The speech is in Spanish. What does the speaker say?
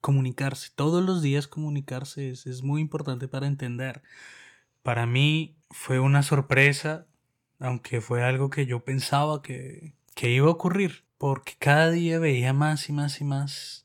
comunicarse. Todos los días comunicarse es, es muy importante para entender. Para mí fue una sorpresa, aunque fue algo que yo pensaba que, que iba a ocurrir, porque cada día veía más y más y más